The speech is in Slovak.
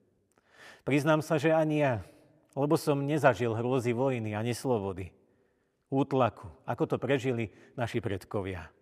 Priznám sa, že ani ja lebo som nezažil hrôzy vojny a slobody, útlaku, ako to prežili naši predkovia.